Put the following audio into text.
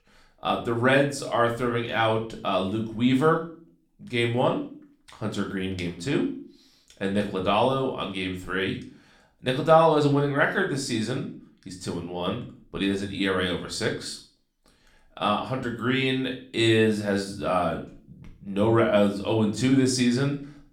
Uh, the Reds are throwing out uh, Luke Weaver game one, Hunter Green game two, and Nick Lodalo on game three. Nick Lodalo has a winning record this season. He's two and one, but he has an ERA over six. Uh, Hunter Green is has uh no as 0-2 this season,